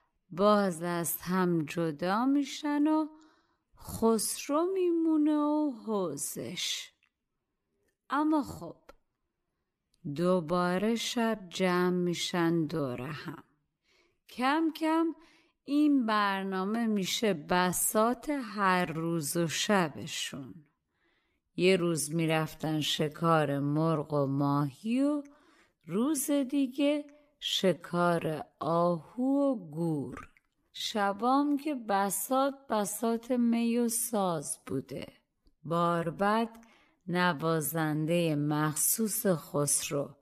باز از هم جدا میشن و خسرو میمونه و حوزش اما خب دوباره شب جمع میشن دوره هم کم کم این برنامه میشه بسات هر روز و شبشون. یه روز میرفتن شکار مرغ و ماهی و روز دیگه شکار آهو و گور. شبام که بسات بسات می و ساز بوده. بار بعد نوازنده مخصوص خسرو